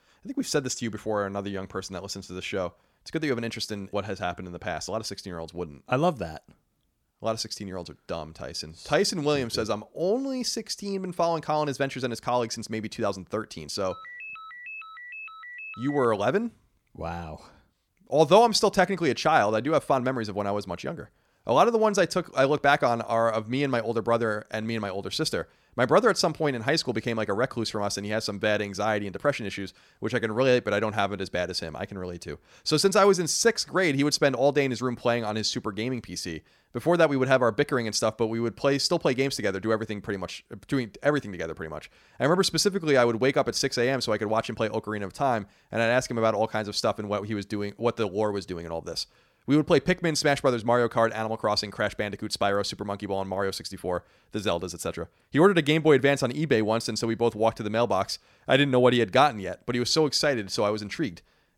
I think we've said this to you before. Another young person that listens to the show. It's good that you have an interest in what has happened in the past. A lot of 16 year olds wouldn't. I love that. A lot of sixteen year olds are dumb, Tyson. Tyson so, Williams so, says, I'm only sixteen, been following Colin his ventures and his colleagues since maybe two thousand thirteen. So you were eleven? Wow. Although I'm still technically a child, I do have fond memories of when I was much younger. A lot of the ones I took I look back on are of me and my older brother and me and my older sister. My brother at some point in high school became like a recluse from us and he has some bad anxiety and depression issues, which I can relate, but I don't have it as bad as him. I can relate too. So since I was in sixth grade, he would spend all day in his room playing on his super gaming PC. Before that, we would have our bickering and stuff, but we would play still play games together, do everything pretty much doing everything together pretty much. I remember specifically I would wake up at 6 a.m. so I could watch him play Ocarina of Time and I'd ask him about all kinds of stuff and what he was doing what the lore was doing and all this. We would play Pikmin, Smash Brothers, Mario Kart, Animal Crossing, Crash Bandicoot, Spyro, Super Monkey Ball, and Mario 64, The Zeldas, etc. He ordered a Game Boy Advance on eBay once, and so we both walked to the mailbox. I didn't know what he had gotten yet, but he was so excited, so I was intrigued.